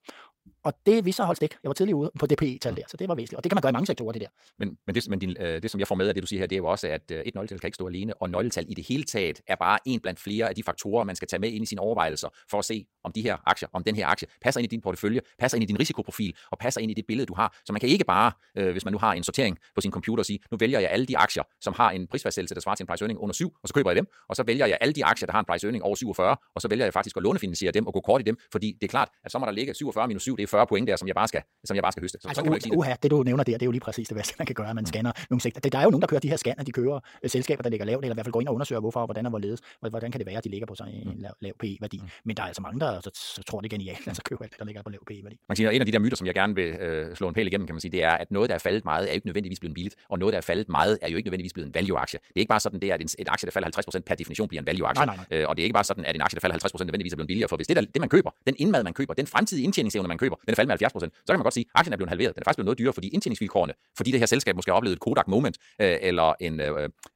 Og det viste sig at holde stik. Jeg var tidligere ude på dp tal der, mm. så det var væsentligt. Og det kan man gøre i mange sektorer, det der. Men, men, det, men din, øh, det, som jeg får med af det, du siger her, det er jo også, at øh, et nøgletal kan ikke stå alene, og nøgletal i det hele taget er bare en blandt flere af de faktorer, man skal tage med ind i sine overvejelser, for at se, om de her aktier, om den her aktie, passer ind i din portefølje, passer ind i din risikoprofil, og passer ind i det billede, du har. Så man kan ikke bare, øh, hvis man nu har en sortering på sin computer, sige, nu vælger jeg alle de aktier, som har en prisfastsættelse, der svarer til en price earning under 7, og så køber jeg dem, og så vælger jeg alle de aktier, der har en price earning over 47, og så vælger jeg faktisk at lånefinansiere dem og gå kort i dem, fordi det er klart, at så må der ligge 47 minus 7, det er 40 point der, som jeg bare skal som jeg bare skal høste. Så sådan altså, kan man jo ikke sige, det. Uh, uh, det du nævner der, det er jo lige præcis det værste, man kan gøre, at man scanner mm. nogle sektorer. Der er jo nogen, der kører de her scanner, de kører uh, selskaber, der ligger lavt, eller i hvert fald går ind og undersøger, hvorfor, og hvordan og hvorledes, hvordan kan det være, at de ligger på så en mm. lav, lav PE-værdi. Mm. Men der er altså mange, der så, så tror, det er genialt, mm. altså køber alt det, der ligger på lav PE-værdi. Man kan sige, at en af de der myter, som jeg gerne vil øh, slå en pæl igennem, kan man sige, det er, at noget, der er faldet meget, er jo ikke nødvendigvis blevet en billigt, og noget, der er faldet meget, er jo ikke nødvendigvis blevet en value-aktie. Det er ikke bare sådan, det er, at en, aktie, der falder 50% per definition, bliver en value-aktie. Nej, nej, nej. og det er ikke bare sådan, at en aktie, der falder 50%, nødvendigvis er blevet billigere, for hvis det, der, det man køber, den indmad, man køber, den fremtidige indtjeningsevne, man køber, den er faldet med 70 Så kan man godt sige, at aktien er blevet halveret. Den er faktisk blevet noget dyrere, fordi indtjeningsvilkårene, fordi det her selskab måske har oplevet et Kodak-moment, eller en, øh,